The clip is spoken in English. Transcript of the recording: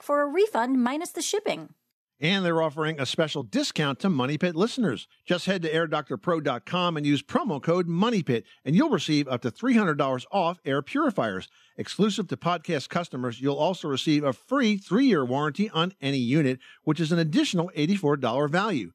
for a refund minus the shipping. And they're offering a special discount to Money Pit listeners. Just head to airdoctorpro.com and use promo code MONEYPIT, and you'll receive up to $300 off air purifiers. Exclusive to podcast customers, you'll also receive a free three year warranty on any unit, which is an additional $84 value.